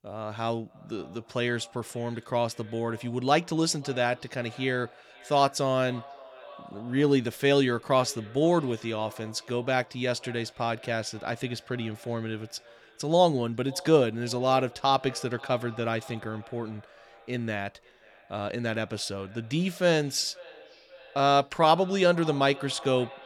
uh, how the the players performed across the board. If you would like to listen to that to kind of hear thoughts on Really, the failure across the board with the offense. Go back to yesterday's podcast that I think is pretty informative. It's it's a long one, but it's good, and there's a lot of topics that are covered that I think are important in that uh, in that episode. The defense, uh, probably under the microscope